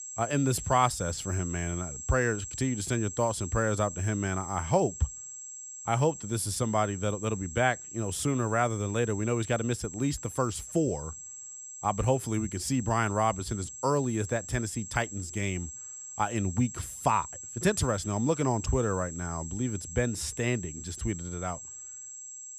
uh, in this process for him, man. And uh, prayers continue to send your thoughts and prayers out to him, man. I hope, I hope that this is somebody that'll, that'll be back, you know, sooner rather than later. We know he's got to miss at least the first four, uh, but hopefully we can see Brian Robinson as early as that Tennessee Titans game. Uh, in Week Five, it's interesting. I'm looking on Twitter right now. I believe it's Ben Standing just tweeted it out.